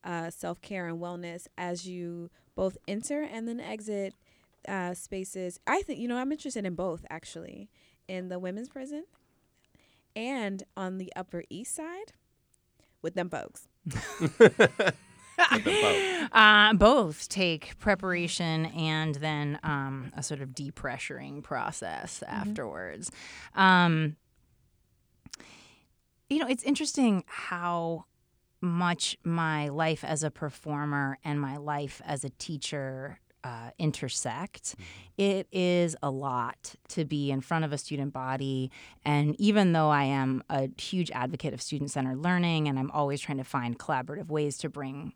self care and wellness as you both enter and then exit uh, spaces. I think, you know, I'm interested in both actually in the women's prison and on the Upper East Side with them folks. Both. Uh, both take preparation and then um, a sort of depressuring process mm-hmm. afterwards. Um, you know, it's interesting how much my life as a performer and my life as a teacher uh, intersect. Mm-hmm. It is a lot to be in front of a student body. And even though I am a huge advocate of student centered learning and I'm always trying to find collaborative ways to bring.